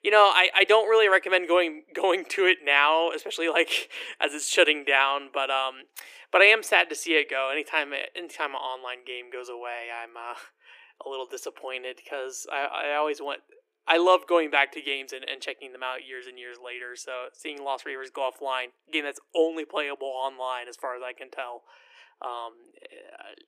you know, I, I don't really recommend going going to it now, especially like as it's shutting down. But um, but I am sad to see it go. Anytime, anytime an online game goes away, I'm uh, a little disappointed because I, I always want, I love going back to games and, and checking them out years and years later. So seeing Lost Reavers go offline, game that's only playable online, as far as I can tell. Um,